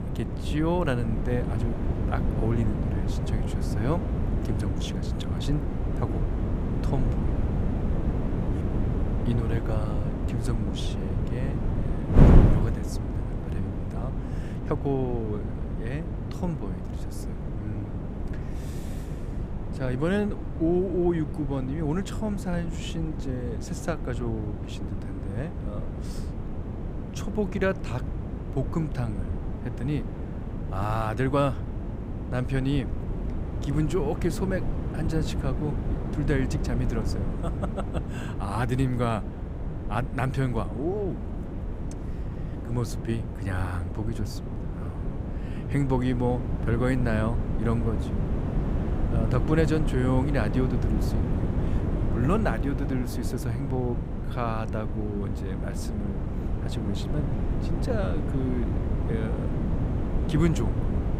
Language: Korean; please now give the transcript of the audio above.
라는데 아주 딱 어울리는 노래 신청해 주셨어요. 김정무 씨가 신청하신 혀곡 톰보이. 이 노래가 김성무 씨에게 예, 조금 위로가 됐으면 하는 바람입니다. 혁오의톰 보여드리셨어요. 음. 자, 이번엔 5569번님이 오늘 처음 사연주신제새사가족이신 듯한데, 어, 초복이라 닭볶음탕을 했더니 아, 아들과 남편이 기분 좋게 소맥 한 잔씩 하고 둘다 일찍 잠이 들었어요. 아, 아드님과 아, 남편과 오그 모습이 그냥 보기 좋습니다. 어, 행복이 뭐 별거 있나요? 이런 거지요. 어, 덕분에 전 조용히 라디오도 들을 수 있고요. 어, 물론 라디오도 들을 수 있어서 행복하다고 이제 말씀을 하시고 계시면 진짜 그 어, 기분 좋은 거는